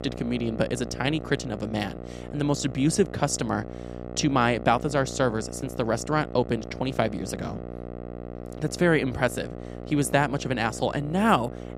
comedian but is a tiny critten of a man and the most abusive customer to my Balthazar servers since the restaurant opened 25 years ago that's very impressive he was that much of an asshole and now